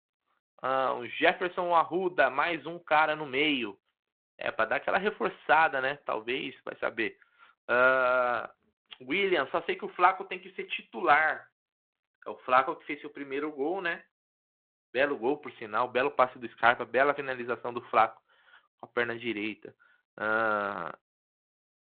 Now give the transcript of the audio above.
Uh, o Jefferson Arruda mais um cara no meio é para dar aquela reforçada né talvez vai saber uh, William só sei que o Flaco tem que ser titular é o Flaco que fez seu primeiro gol né belo gol por sinal belo passe do Scarpa bela finalização do Flaco com a perna direita uh,